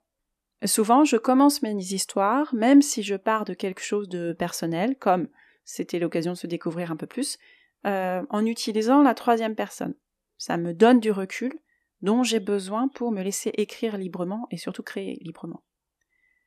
Et souvent, je commence mes histoires, même si je pars de quelque chose de personnel, comme C'était l'occasion de se découvrir un peu plus, euh, en utilisant la troisième personne. Ça me donne du recul dont j'ai besoin pour me laisser écrire librement et surtout créer librement.